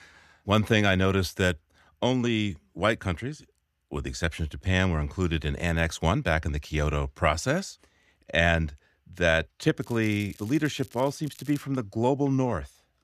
one thing i noticed that only white countries with the exception of japan were included in annex 1 back in the kyoto process and that typically the leadership all seems to be from the global north